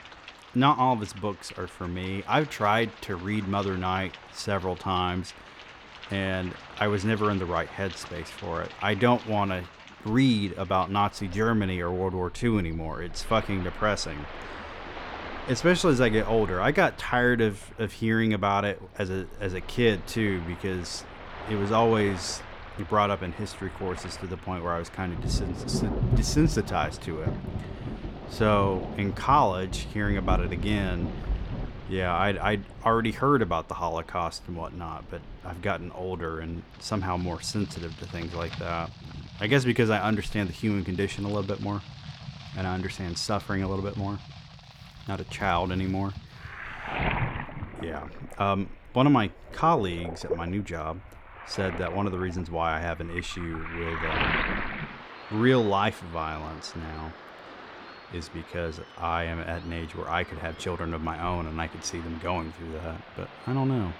not all of his books are for me. I've tried to read Mother Night several times, and I was never in the right headspace for it. I don't want to read about Nazi Germany or World War II anymore. It's fucking depressing, especially as I get older. I got tired of, of hearing about it as a, as a kid, too, because it was always. It brought up in history courses to the point where I was kind of desensitized to it. So, in college, hearing about it again, yeah, I'd, I'd already heard about the Holocaust and whatnot, but I've gotten older and somehow more sensitive to things like that. I guess because I understand the human condition a little bit more and I understand suffering a little bit more. Not a child anymore. Yeah. Um, one of my colleagues at my new job, Said that one of the reasons why I have an issue with um, real life violence now is because I am at an age where I could have children of my own and I could see them going through that. But I don't know.